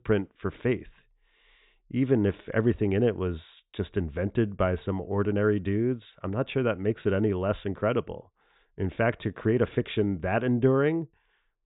for faith. Even if everything in it was just invented by some ordinary dudes, I'm not sure that makes it any less incredible. In fact, to create a fiction that enduring,